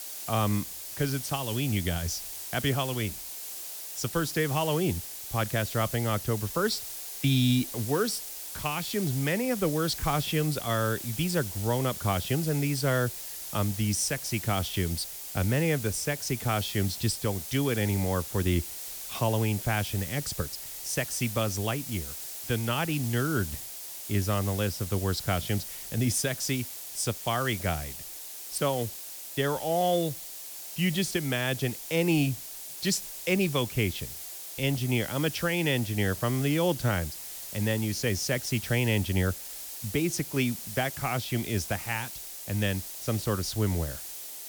um Because it's Halloween, you guys. Happy Halloween. It's the first day of Halloween. Podcast dropping October 1st. The worst. Costumes. Many of the worst costumes are these are grown up costumes, and these are um, these sexy costumes. Uh, many of the sexy costumes just don't do it anymore for the Halloween fashion experts. Sexy Buzz Lightyear. The naughty nerd is on the list of the worst costumes, and the sexy safari guide. So they're all. If you just imagine any, just any vocation engineer I'm a train engineer from the old times and then you say sexy train engineer basically that costume is the hat and then some sort of swimwear